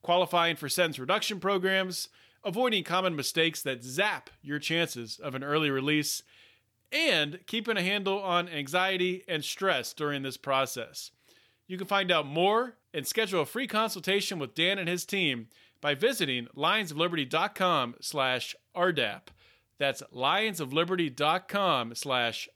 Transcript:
qualifying for sentence reduction programs, avoiding common mistakes that zap your chances of an early release, and keeping a handle on anxiety and stress during this process. You can find out more and schedule a free consultation with Dan and his team by visiting LionsOfLiberty.com/rdap. That's